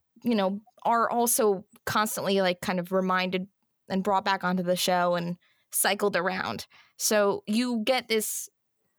you know are also constantly like kind of reminded and brought back onto the show and cycled around so you get this